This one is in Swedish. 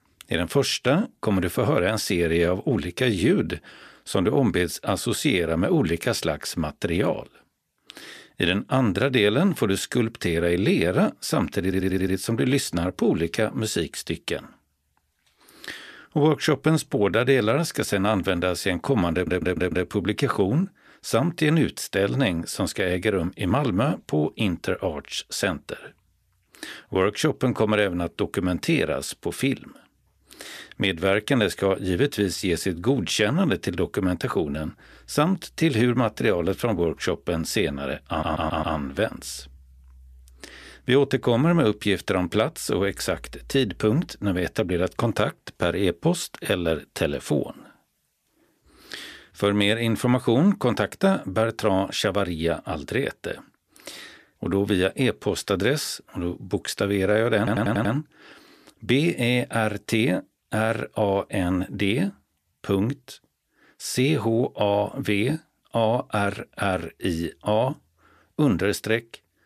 I den första kommer du få höra en serie av olika ljud som du ombeds associera med olika slags material. I den andra delen får du skulptera i lera samtidigt som du lyssnar på olika musikstycken. Workshopens båda delar ska sedan användas i en kommande publikation samt i en utställning som ska äga rum i Malmö på Interarts Center. Workshopen kommer även att dokumenteras på film. Medverkande ska givetvis ge sitt godkännande till dokumentationen samt till hur materialet från workshopen senare används. Vi återkommer med uppgifter om plats och exakt tidpunkt när vi etablerat kontakt per e-post eller telefon. För mer information kontakta Bertrand Chavarria Aldrete Och då via e-postadress, och då bokstaverar jag den, B-E-R-T